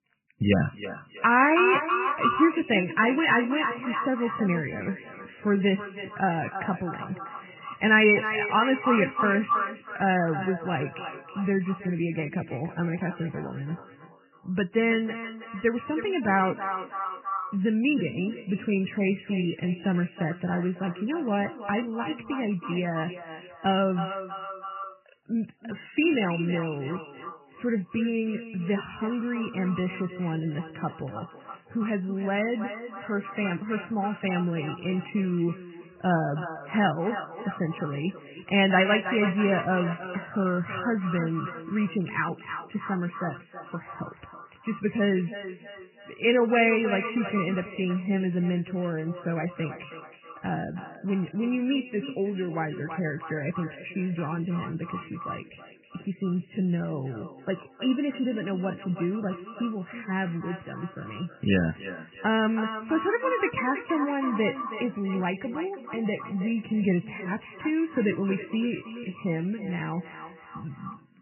yeah. I here is the thing. I went, I went through several scenarios for this uh, coupling, and I honestly at first uh, was like, they're just gonna be a gay couple. I am gonna cast another woman, but then there was something about the meeting between tracy and somerset that i was like you know what i like the idea of a female mills sort of being the hungry ambitious one in this couple who has led her fam her small family into uh hell essentially and i liked the idea of her husband reaching out to somerset for help just because in a way like she's going to end up seeing him as a mentor and so i think uh when when you meet this older wiser character i think she's drawn to him because she's like he seems to know like even if he doesn't know what to do like he will have wisdom for me yeah um so i sort of wanted to cast someone that is likable and that we can get attached to so that when we see him now